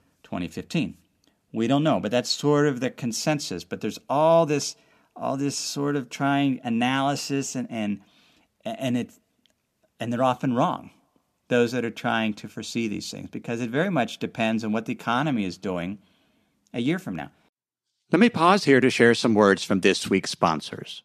2015 we don't know but that's sort of the consensus but there's all this all this sort of trying analysis and and, and it's and they're often wrong those that are trying to foresee these things because it very much depends on what the economy is doing a year from now let me pause here to share some words from this week's sponsors